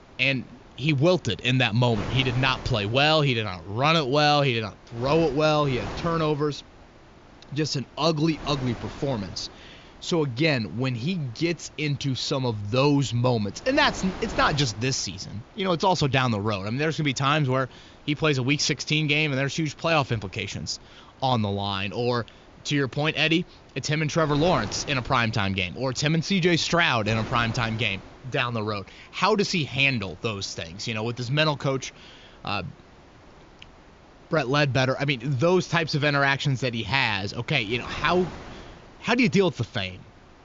and he wilted in that moment he did not play well he did not run it well he did not throw it well he had turnovers just an ugly ugly performance so again when he gets into some of those moments and that's it's not just this season you know it's also down the road i mean there's going to be times where he plays a week 16 game and there's huge playoff implications on the line or to your point eddie it's him and trevor lawrence in a primetime game or tim and cj stroud in a primetime game down the road, how does he handle those things? You know, with his mental coach, uh Brett Ledbetter. I mean, those types of interactions that he has. Okay, you know how how do you deal with the fame?